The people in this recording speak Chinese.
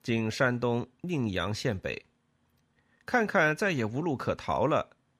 今山东宁阳县北。看看再也无路可逃了